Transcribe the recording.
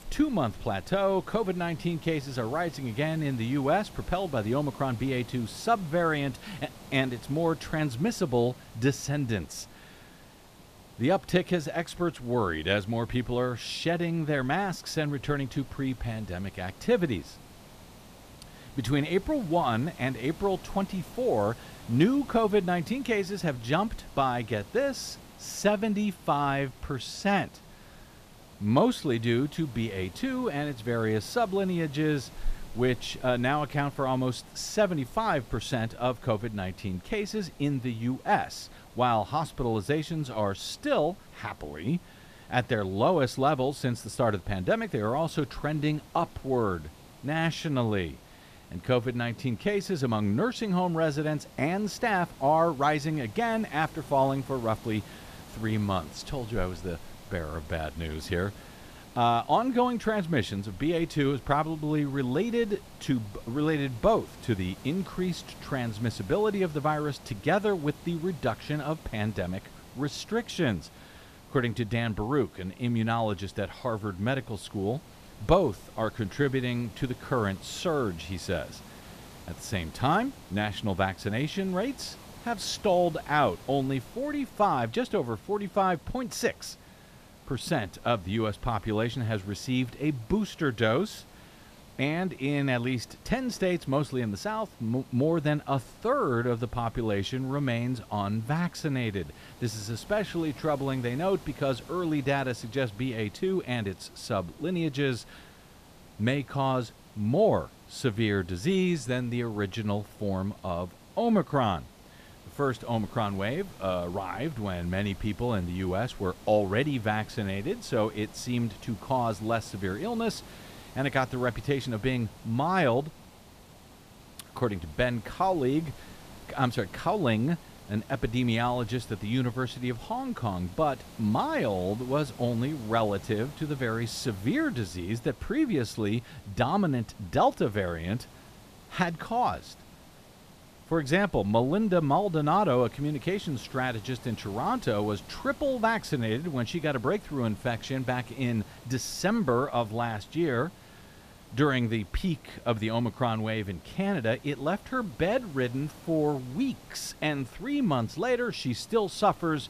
two-month plateau covid-19 cases are rising again in the us propelled by the omicron ba2 subvariant a- and its more transmissible descendants. The uptick has experts worried as more people are shedding their masks and returning to pre pandemic activities. Between April 1 and April 24, new COVID 19 cases have jumped by, get this, 75% mostly due to ba2 and its various sublineages which uh, now account for almost 75% of covid-19 cases in the u.s while hospitalizations are still happily at their lowest level since the start of the pandemic they are also trending upward nationally and covid-19 cases among nursing home residents and staff are rising again after falling for roughly three months told you i was the Bearer of bad news here. Uh, ongoing transmissions of BA2 is probably related, to, related both to the increased transmissibility of the virus together with the reduction of pandemic restrictions. According to Dan Baruch, an immunologist at Harvard Medical School, both are contributing to the current surge, he says. At the same time, national vaccination rates have stalled out, only 45, just over 45.6 percent of the US population has received a booster dose and in at least 10 states mostly in the south m- more than a third of the population remains unvaccinated this is especially troubling they note because early data suggests BA2 and its sublineages may cause more severe disease than the original form of omicron the first omicron wave arrived when many people in the US were already vaccinated so it seemed to cause less severe illness and it got the reputation of being mild according to Ben Kowling, I'm sorry Kau-Ling, an epidemiologist at the University of Hong Kong but mild was only relative to the very severe disease that previously dominant delta variant had caused for example, Melinda Maldonado, a communications strategist in Toronto, was triple vaccinated when she got a breakthrough infection back in December of last year. During the peak of the Omicron wave in Canada, it left her bedridden for weeks, and three months later, she still suffers